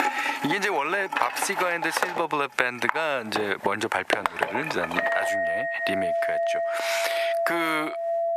이게 이제 원래 밥시거앤드 실버 블랙 밴드가 이제 먼저 발표한 노래를 이제 나중에 리메이크했죠. 그